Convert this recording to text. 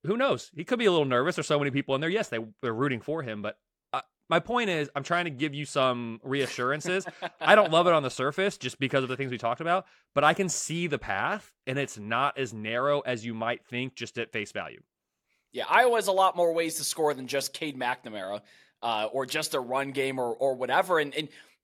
Who knows? He could be a little nervous. There's so many people in there. Yes, they, they're they rooting for him. But uh, my point is, I'm trying to give you some reassurances. I don't love it on the surface just because of the things we talked about, but I can see the path and it's not as narrow as you might think just at face value. Yeah, Iowa has a lot more ways to score than just Cade McNamara uh, or just a run game or or whatever. And, and